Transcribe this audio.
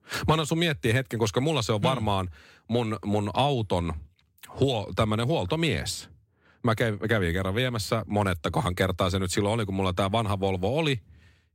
Mä annan sun miettiä hetken, koska mulla se on mm. varmaan mun, mun auton huo, tämmönen huoltomies. Mä kävin, kävin kerran viemässä monetta kohan kertaa se nyt silloin oli, kun mulla tämä vanha Volvo oli